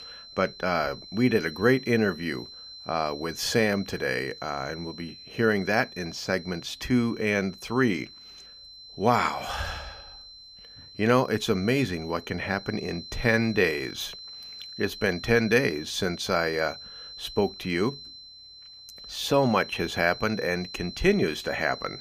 But uh, we did a great interview uh, with Sam today, uh, and we'll be hearing that in segments two and three. Wow. You know, it's amazing what can happen in ten days. It's been 10 days since I uh, spoke to you. So much has happened and continues to happen